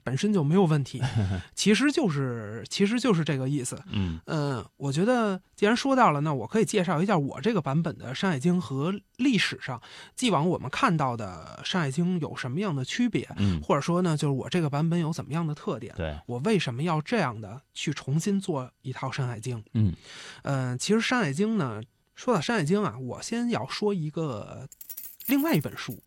本身就没有问题。其实就是，其实就是这个意思。嗯，嗯，我觉得既然说到了呢，那我可以介绍一下我这个版本的《山海经》和历史上既往我们看到的《山海经》有什么样的区别？嗯，或者说呢，就是我这个版本有怎么样的特点？对，我为什么要这样的去重新做一套《山海经》？嗯，嗯，嗯其实《山海经》呢。说到《山海经》啊，我先要说一个另外一本书